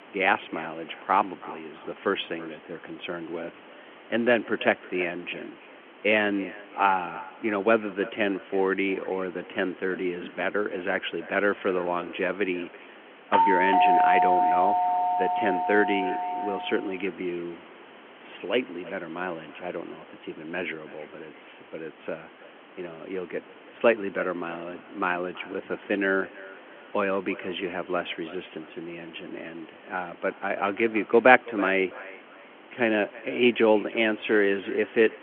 gas mileage. Probably is the first thing that they're concerned with, and then protect the engine. And uh, you know whether the 1040 or the 1030 is better is actually better for the longevity of your engine. I don't know. The 1030 will certainly give you slightly better mileage. I don't know if it's even measurable, but it's but it's uh, you know you'll get. Slightly better mileage with a thinner oil because you have less resistance in the engine. And uh, but I, I'll give you go back to my kind of age old answer: is if it